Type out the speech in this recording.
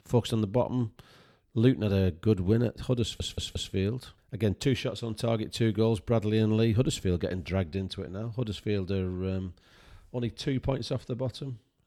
focused on the bottom, Luton had a good win at Huddersfield again two shots on target two goals Bradley and Lee Huddersfield getting dragged into it now Huddersfield are um, only two points off the bottom